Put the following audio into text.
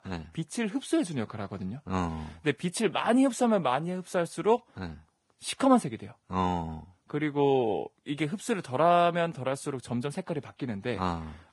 빛을 흡수해주는 역할을 하거든요 어. 근데 빛을 많이 흡수하면 많이 흡수할수록 네. 시커먼 색이 돼요 어. 그리고 이게 흡수를 덜하면 덜할수록 점점 색깔이 바뀌는데 아.